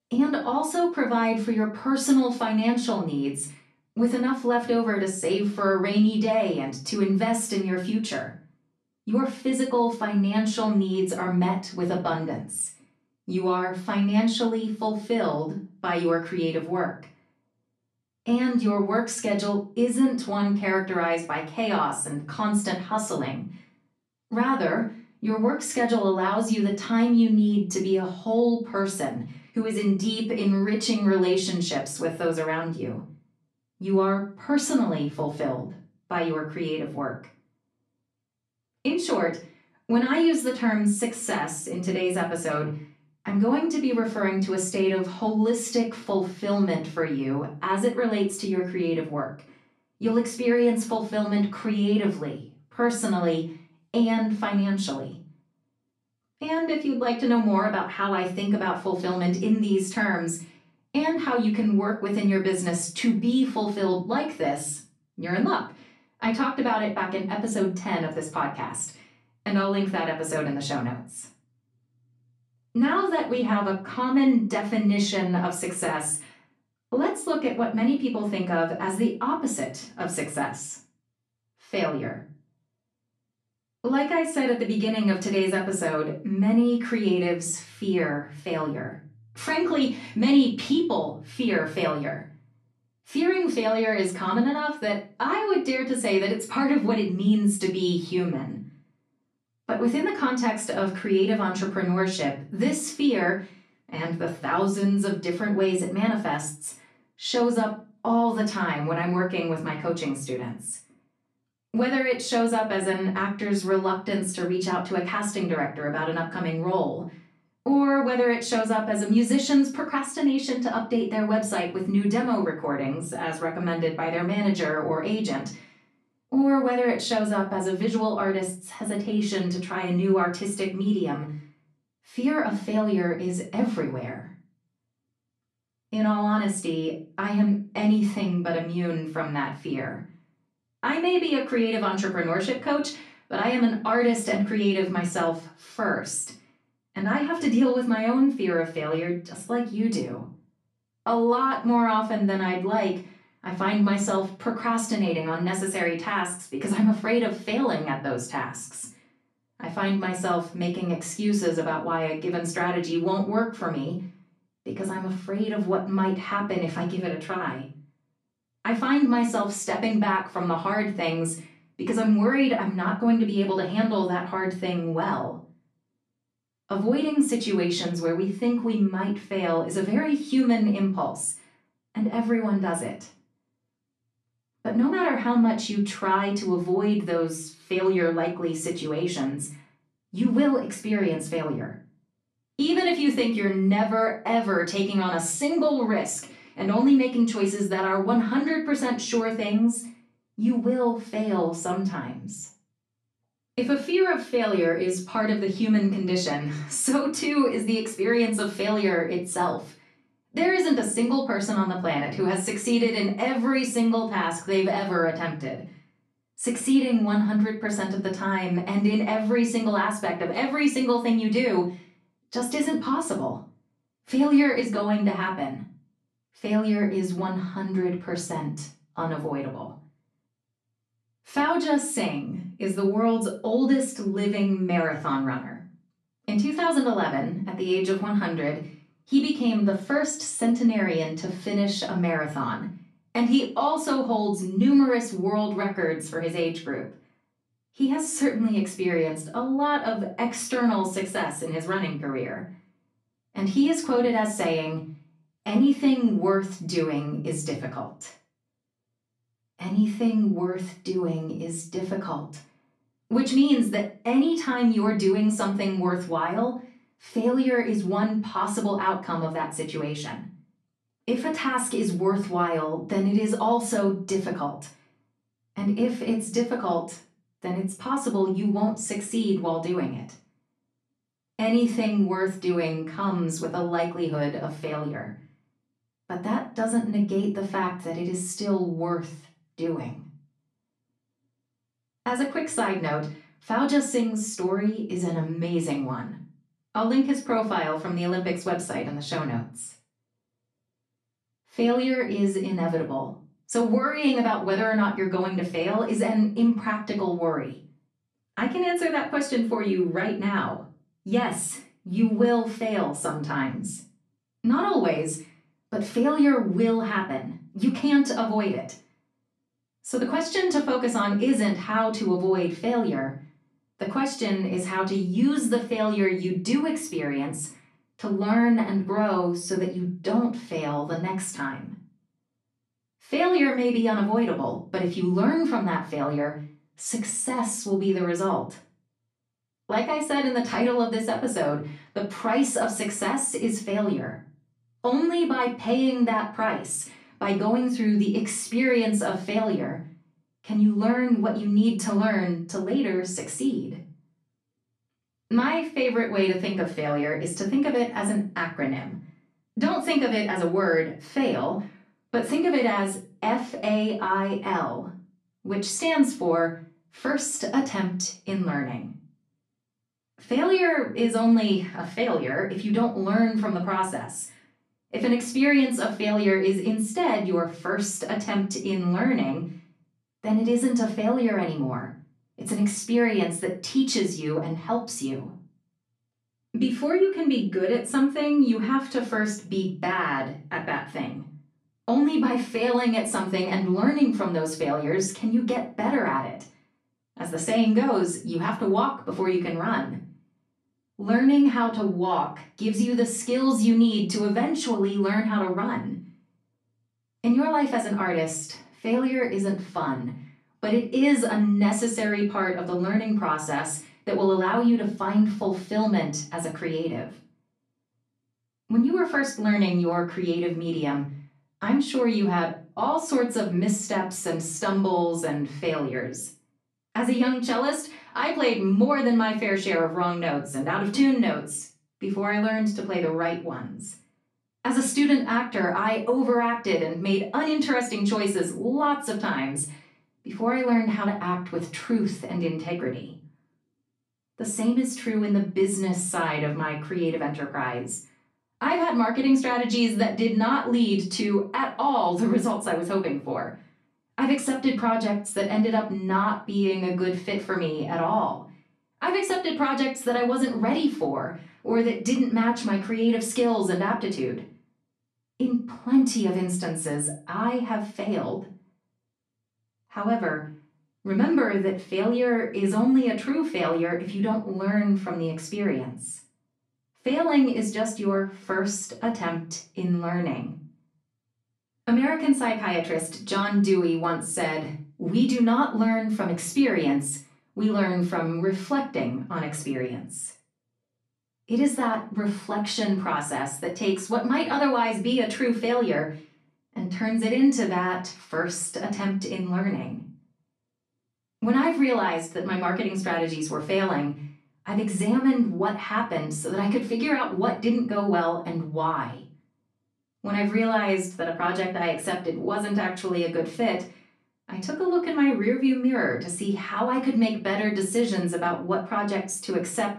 and also provide for your personal financial needs with enough left over to save for a rainy day and to invest in your future. Your physical financial needs are met with abundance. You are financially fulfilled by your creative work. And your work schedule isn't one characterized by chaos and constant hustling. Rather, your work schedule allows you the time you need to be a whole person who is in deep, enriching relationships with those around you. You are personally fulfilled by your creative work. In short, when I use the term success in today's episode, I'm going to be referring to a state of holistic fulfillment for you as it relates to your creative work. You'll experience fulfillment creatively, personally, and financially. And if you'd like to know more about how I think about fulfillment in these terms and how you can work within your business to be fulfilled like this, you're in luck. I talked about it back in episode 10 of this podcast, and I'll link that episode in the show notes. Now that we have a common definition of success, let's look at what many people think of as the opposite of success failure. Like I said at the beginning of today's episode, many creatives fear failure. Frankly, many people fear failure. Fearing failure is common enough that I would dare to say that it's part of what it means to be human. But within the context of creative entrepreneurship, this fear, and the thousands of different ways it manifests, shows up all the time when I'm working with my coaching students. Whether it shows up as an actor's reluctance to reach out to a casting director about an upcoming role, or whether it shows up as a musician's procrastination to update their website with new demo recordings, as recommended by their manager or agent, or whether it shows up as a visual artist's hesitation to try a new artistic medium, fear of failure is everywhere. In all honesty, I am anything but immune from that fear. I may be a creative entrepreneurship coach, but I am an artist and creative myself first. And I have to deal with my own fear of failure just like you do. A lot more often than I'd like. I find myself procrastinating on necessary tasks because I'm afraid of failing at those tasks. I find myself making excuses about why a given strategy won't work for me because I'm afraid of what might happen if I give it a try. I find myself stepping back from the hard things because I'm worried I'm not going to be able to handle that hard thing well. Avoiding situations where we think we might fail is a very human impulse, and everyone does it. But no matter how much you try to avoid those failure likely situations, you will experience failure. Even if you think you're never, ever taking on a single risk and only making choices that are 100% sure things, you will fail sometimes. If a fear of failure is part of the human condition, so too is the experience of failure itself. There isn't a single person on the planet who has succeeded in every single task they've ever attempted. Succeeding 100% of the time and in every single aspect of every single thing you do just isn't possible. Failure is going to happen. Failure is 100% unavoidable. Fauja Singh is the world's oldest living marathon runner. In 2011, at the age of 100, he became the first centenarian to finish a marathon, and he also holds numerous world records for his age group. He has certainly experienced a lot of external success in his running career. And he is quoted as saying, Anything worth doing is difficult. Anything worth doing is difficult, which means that anytime you're doing something worthwhile, Failure is one possible outcome of that situation. If a task is worthwhile, then it is also difficult. And if it's difficult, then it's possible you won't succeed while doing it. Anything worth doing comes with a likelihood of failure. But that doesn't negate the fact that it is still worth doing. As a quick side note, Fauja Singh's story is an amazing one. I'll link his profile from the Olympics website in the show notes. Failure is inevitable. So, worrying about whether or not you're going to fail is an impractical worry. I can answer that question for you right now. Yes, you will fail sometimes. Not always, but failure will happen. You can't avoid it. So, the question to focus on isn't how to avoid failure. The question is how to use the failure you do experience to learn and grow so that you don't fail the next time. Failure may be unavoidable, but if you learn from that failure, success will be the result. Like I said in the title of this episode, the price of success is failure. Only by paying that price, by going through the experience of failure, can you learn what you need to learn to later succeed? My favorite way to think of failure is to think of it as an acronym. Don't think of it as a word fail, but think of it as FAIL, which stands for First Attempt in Learning. Failure is only a failure if you don't learn from the process. If an experience of failure is instead your first attempt in learning, then it isn't a failure anymore. It's an experience that teaches you and helps you. Before you can be good at something, you have to first be bad at that thing. Only by failing at something and learning from those failures can you get better at it. As the saying goes, you have to walk before you can run. Learning how to walk gives you the skills you need to eventually learn how to run. In your life as an artist, Failure isn't fun, but it is a necessary part of the learning process that will allow you to find fulfillment as a creative. When you were first learning your creative medium, I'm sure you had all sorts of missteps and stumbles and failures. As a young cellist, I played more than my fair share of wrong notes and out of tune notes before I learned to play the right ones. As a student actor, I overacted and made uninteresting choices lots of times before I learned how to act with truth and integrity. The same is true in the business side of my creative enterprise. I've had marketing strategies that did not lead to at all the results I was hoping for. I've accepted projects that ended up not being a good fit for me at all. I've accepted projects that I wasn't ready for or that didn't match my creative skills and aptitude. In plenty of instances, I have failed. However, remember that failure is only a true failure if you don't learn from the experience. Failing is just your first attempt in learning. American psychiatrist John Dewey once said We do not learn from experience, we learn from reflecting on experience. It is that reflection process that takes what might otherwise be a true failure and turns it into that first attempt in learning. When I've realized that my marketing strategies were failing, I've examined what happened so that I could figure out what didn't go well and why. When I've realized that a project I accepted wasn't actually a good fit, I took a look in my rearview mirror to see how I could make better decisions about what projects to